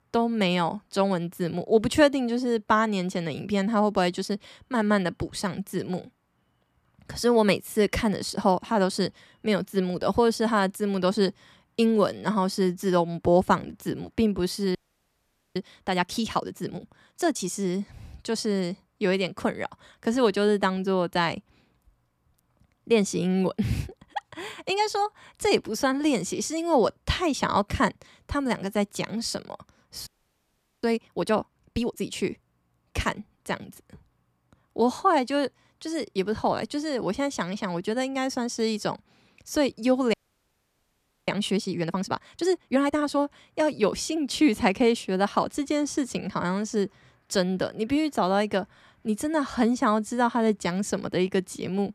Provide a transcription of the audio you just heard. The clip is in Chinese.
都没有中文字幕，我不确定就是八年前的影片他会不会就是慢慢的补上字幕，可是我每次看的时候，它都是没有字幕的，或者是它的字幕都是英文，然后是自动播放的字幕，并不是大家 key 好的字幕，这其实就是有一点困扰，可是我就是当做在。练习英文 應，应该说这也不算练习，是因为我太想要看他们两个在讲什么，所以我就逼我自己去看这样子。我后来就就是也不是后来，就是我现在想一想，我觉得应该算是一种最优良学习语言的方式吧。就是原来大家说要有兴趣才可以学得好这件事情，好像是真的。你必须找到一个你真的很想要知道他在讲什么的一个节目。